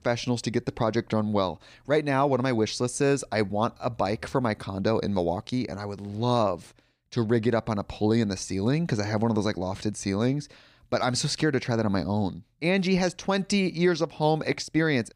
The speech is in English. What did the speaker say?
to get the project done well. Right now, one of my wish lists is I want a bike for my condo in Milwaukee and I would love to rig it up on a pulley in the ceiling because I have one of those like lofted ceilings, but I'm so scared to try that on my own. Angie has 20 years of home experience